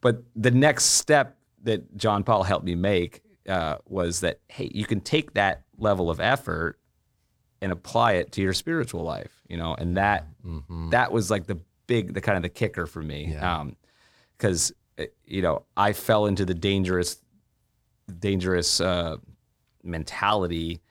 But the next step that John Paul helped me make uh, was that hey, you can take that level of effort and apply it to your spiritual life, you know, and that mm-hmm. that was like the big, the kind of the kicker for me because yeah. um, you know I fell into the dangerous. Dangerous uh, mentality